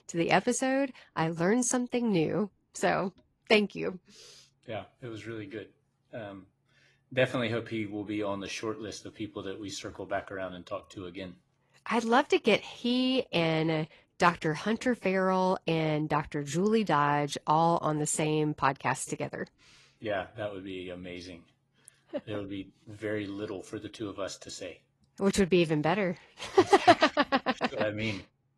to the episode, I learn something new. So thank you. Yeah, it was really good. Um, Definitely hope he will be on the short list of people that we circle back around and talk to again. I'd love to get he and Dr. Hunter Farrell and Dr. Julie Dodge all on the same podcast together. Yeah, that would be amazing. it would be very little for the two of us to say. Which would be even better. what I mean,